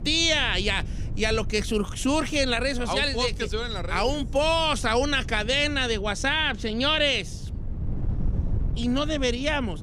tía y a, y a lo que sur, surge en las redes sociales. A un post de que, que sube en las redes. A un post, a una cadena de WhatsApp, señores. Y no deberíamos.